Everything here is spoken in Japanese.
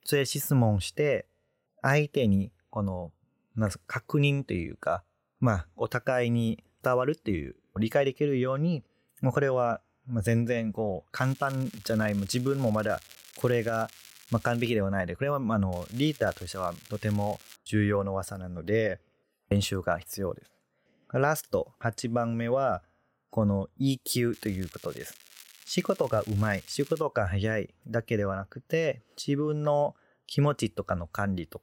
それ質問して、相手にこの確認というか、まあお互いに伝わるっていう、理解できるように、これは全然こう簡単じゃない、自分もまだこれがまあ、完璧ではないで、これはあのリーダーとしてはとても重要な技なので、練習が必要です。ラスト、8番目は、この EQ ということです。仕事がうまい、仕事が早いだけではなくて、自分の気持ちとかの管理と